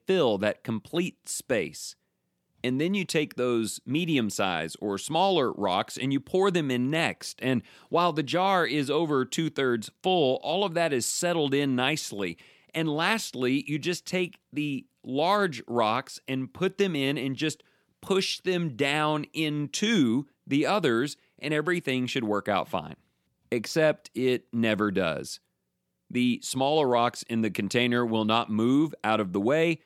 fill that complete space and then you take those medium size or smaller rocks and you pour them in next and while the jar is over two thirds full all of that is settled in nicely and lastly you just take the large rocks and put them in and just push them down into the others and everything should work out fine except it never does the smaller rocks in the container will not move out of the way